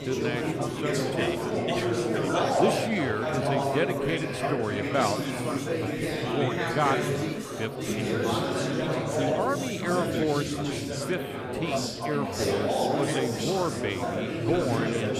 National Cemetery. This year is a dedicated story about the forgotten 15th. The Army Air Force's 15th Air Force was a war baby born in